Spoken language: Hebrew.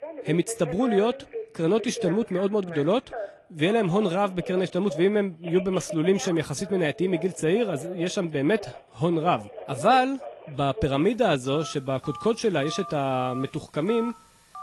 הם הצטברו להיות... קרנות השתלמות מאוד מאוד גדולות, ויהיה להם הון רב בקרן השתלמות, ואם הם יהיו במסלולים שהם יחסית מנייתיים מגיל צעיר, אז יש שם באמת הון רב. אבל בפירמידה הזו, שבקודקוד שלה יש את המתוחכמים,